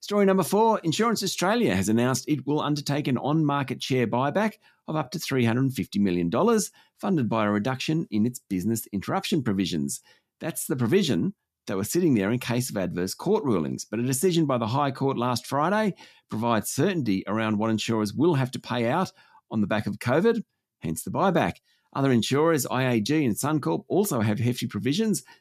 Story number four Insurance Australia has announced it will undertake an on market share buyback of up to $350 million, funded by a reduction in its business interruption provisions. That's the provision that was sitting there in case of adverse court rulings. But a decision by the High Court last Friday provides certainty around what insurers will have to pay out on the back of COVID, hence the buyback. Other insurers, IAG and Suncorp, also have hefty provisions